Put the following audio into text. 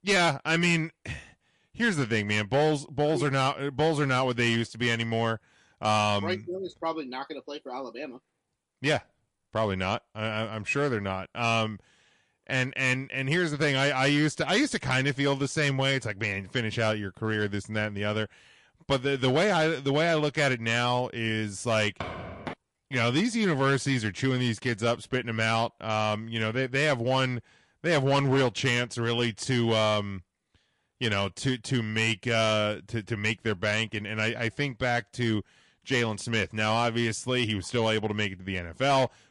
Yeah. I mean, here's the thing, man. Bulls. Bulls are not. Bulls are not what they used to be anymore. Um, is probably not going to play for Alabama. Yeah. Probably not. I, I'm sure they're not. Um. And and and here's the thing. I I used to I used to kind of feel the same way. It's like, man, finish out your career. This and that and the other. But the the way I the way I look at it now is like, you know, these universities are chewing these kids up, spitting them out. Um. You know, they they have one. They have one real chance really to um you know to to make uh to, to make their bank and and I, I think back to Jalen Smith. Now obviously he was still able to make it to the NFL,